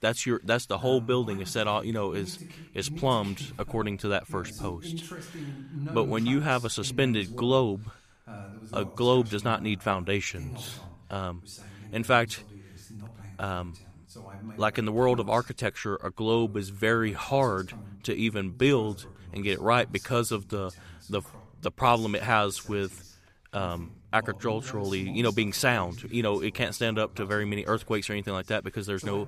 That's your that's the whole building is set all, You know, is is plumbed according to that first post. But when you have a suspended globe, a globe does not need foundations. Um, in fact, um, like in the world of architecture, a globe is very hard to even build and get it right because of the the the problem it has with um, agriculturally you know being sound. You know, it can't stand up to very many earthquakes or anything like that because there's no